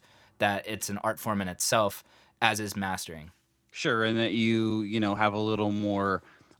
that it's an art form in itself as is mastering sure and that you you know have a little more